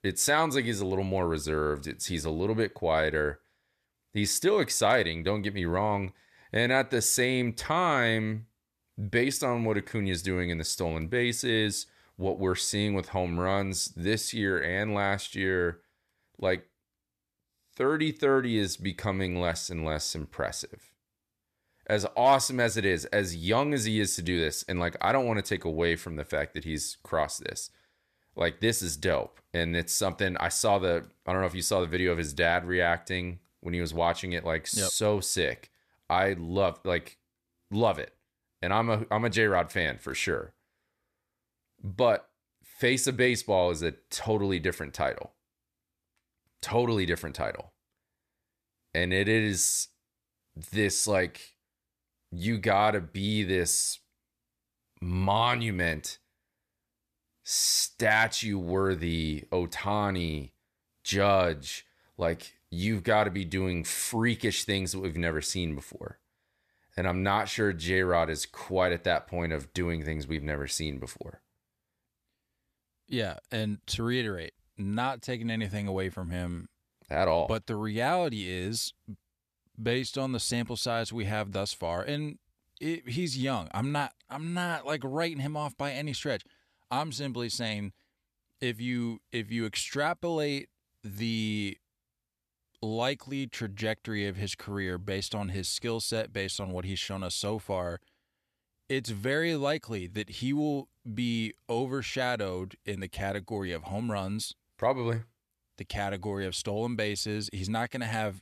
it sounds like he's a little more reserved. It's he's a little bit quieter. He's still exciting, don't get me wrong. And at the same time. Based on what Acuna is doing in the stolen bases, what we're seeing with home runs this year and last year, like 30-30 is becoming less and less impressive. As awesome as it is, as young as he is to do this, and like, I don't want to take away from the fact that he's crossed this. Like, this is dope. And it's something I saw the, I don't know if you saw the video of his dad reacting when he was watching it, like yep. so sick. I love, like, love it. And I'm a I'm a J Rod fan for sure. But face of baseball is a totally different title. Totally different title. And it is this like you gotta be this monument statue worthy Otani judge. Like you've gotta be doing freakish things that we've never seen before. And I'm not sure J Rod is quite at that point of doing things we've never seen before. Yeah. And to reiterate, not taking anything away from him at all. But the reality is, based on the sample size we have thus far, and it, he's young. I'm not, I'm not like writing him off by any stretch. I'm simply saying if you, if you extrapolate the, likely trajectory of his career based on his skill set based on what he's shown us so far it's very likely that he will be overshadowed in the category of home runs probably the category of stolen bases he's not going to